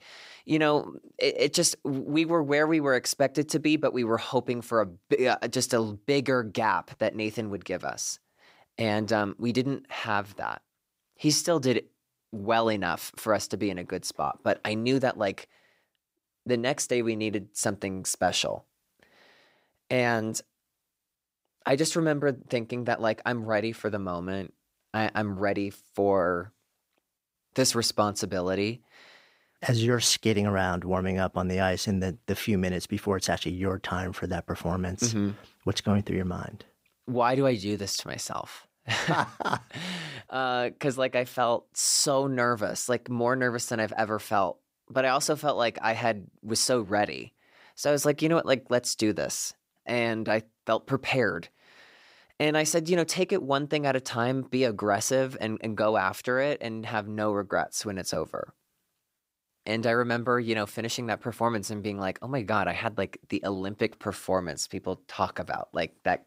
You know, it, it just we were where we were expected to be, but we were hoping for a, a just a bigger gap that Nathan would give us, and um, we didn't have that. He still did it well enough for us to be in a good spot, but I knew that, like, the next day we needed something special, and. I just remember thinking that like, I'm ready for the moment. I, I'm ready for this responsibility. As you're skating around, warming up on the ice in the, the few minutes before it's actually your time for that performance, mm-hmm. what's going through your mind? Why do I do this to myself? uh, Cause like, I felt so nervous, like more nervous than I've ever felt. But I also felt like I had, was so ready. So I was like, you know what? Like, let's do this. And I felt prepared. And I said, you know, take it one thing at a time, be aggressive and, and go after it and have no regrets when it's over. And I remember, you know, finishing that performance and being like, oh my God, I had like the Olympic performance people talk about, like that